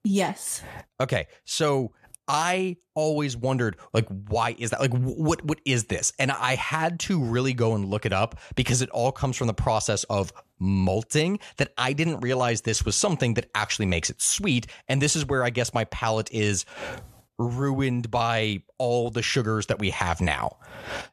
Yes. Okay, so I always wondered like why is that like what what is this and I had to really go and look it up because it all comes from the process of molting that i didn 't realize this was something that actually makes it sweet, and this is where I guess my palate is ruined by all the sugars that we have now.